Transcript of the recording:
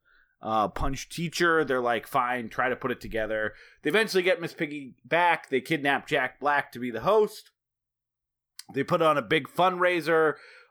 Uh, punch teacher. They're like, fine, try to put it together. They eventually get Miss Piggy back. They kidnap Jack Black to be the host. They put on a big fundraiser